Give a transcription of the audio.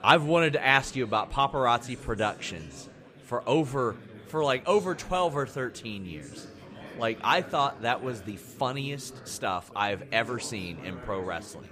I've wanted to ask you about paparazzi productions. For over for like over twelve or thirteen years, like I thought that was the funniest stuff I've ever seen in pro